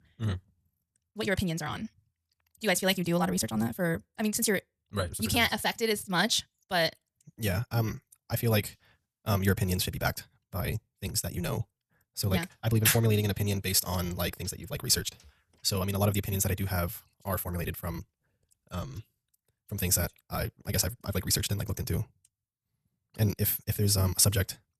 mm-hmm. what your opinions are on. Do you guys feel like you do a lot of research on that for, I mean, since you're, Right. You ridiculous. can't affect it as much, but yeah. Um I feel like um your opinions should be backed by things that you know. So like yeah. I believe in formulating an opinion based on like things that you've like researched. So I mean a lot of the opinions that I do have are formulated from um from things that I I guess I've I've like researched and like looked into. And if if there's um, a subject